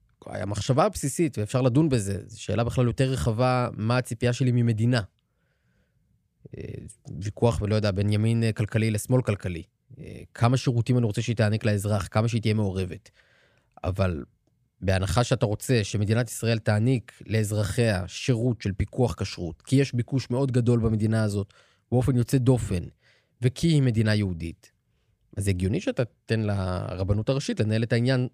המחשבה הבסיסית, ואפשר לדון בזה, זו שאלה בכלל יותר רחבה, מה הציפייה שלי ממדינה? ויכוח, ולא יודע, בין ימין כלכלי לשמאל כלכלי. כמה שירותים אני רוצה שהיא תעניק לאזרח, כמה שהיא תהיה מעורבת. אבל בהנחה שאתה רוצה שמדינת ישראל תעניק לאזרחיה שירות של פיקוח כשרות, כי יש ביקוש מאוד גדול במדינה הזאת, באופן יוצא דופן, וכי היא מדינה יהודית, אז הגיוני שאתה תתן לרבנות הראשית לנהל את העניין